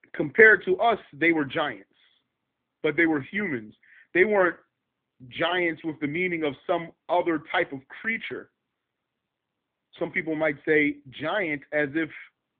Compared to us, they were giants, but they were humans. They weren't giants with the meaning of some other type of creature. Some people might say giant as if